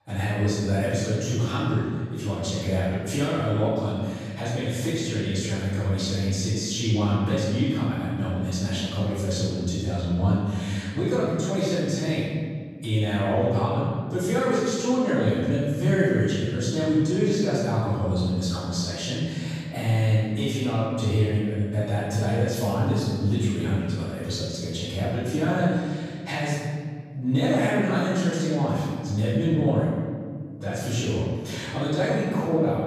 and have a listen to that episode 200 if you want to check it out. But Fiona O'Loughlin has been a fixture in the Australian comedy scene since she won Best Newcomer at Melbourne International Comedy Festival in 2001. We got up in 2017 in our old apartment but Fiona was extraordinarily open and very, very generous. Now, we do discuss alcoholism in this conversation. And if you're not up to hearing about that, that, that today, that's fine. There's literally hundreds of other episodes to go check out. But Fiona has never had an uninteresting life, it's never been boring, that's for sure. On the day we caught up,